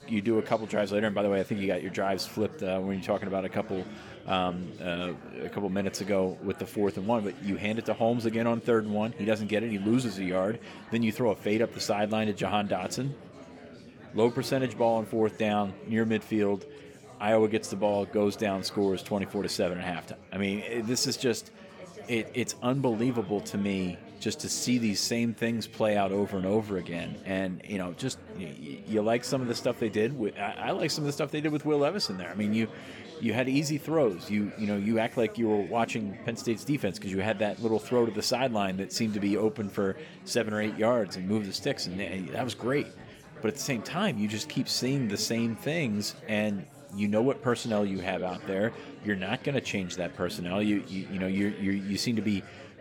you do a couple drives later. And by the way, I think you got your drives flipped uh, when you're talking about a couple um, uh, a couple minutes ago with the fourth and one. But you hand it to Holmes again on third and one. He doesn't get it. He loses a yard. Then you throw a fade up the sideline to Jahan Dotson, low percentage ball on fourth down near midfield. Iowa gets the ball, goes down, scores twenty-four to seven at halftime. I mean, this is just—it's it, unbelievable to me. Just to see these same things play out over and over again. And, you know, just you you like some of the stuff they did with, I I like some of the stuff they did with Will Evison there. I mean, you, you had easy throws. You, you know, you act like you were watching Penn State's defense because you had that little throw to the sideline that seemed to be open for seven or eight yards and move the sticks. And and that was great. But at the same time, you just keep seeing the same things and you know what personnel you have out there. You're not going to change that personnel. You, you, you know, you, you, you seem to be